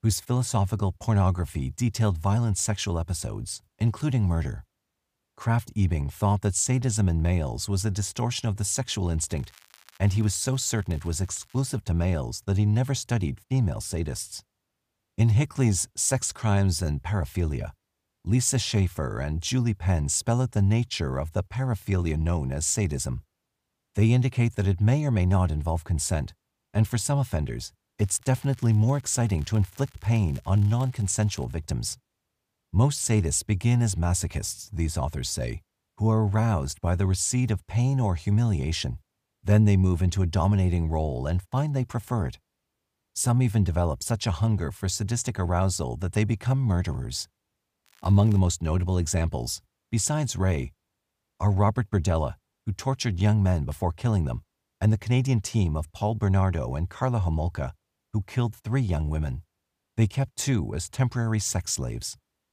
whose philosophical pornography detailed violent sexual episodes, including murder. Kraft Ebing thought that sadism in males was a distortion of the sexual instinct, and he was so certain it was exclusive to males that he never studied female sadists. In Hickley's Sex Crimes and Paraphilia, Lisa Schaeffer and Julie Penn spell out the nature of the paraphilia known as sadism. They indicate that it may or may not involve consent, and for some offenders, it's definitely more exciting to inflict pain on non-consensual victims. Most sadists begin as masochists, these authors say, who are aroused by the receipt of pain or humiliation. Then they move into a dominating role and find they prefer it. Some even develop such a hunger for sadistic arousal that they become murderers. Among the most notable examples, besides Ray, are Robert Burdella, who tortured young men before killing them, and the Canadian team of Paul Bernardo and Carla Homolka, who killed three young women. They kept two as temporary sex slaves.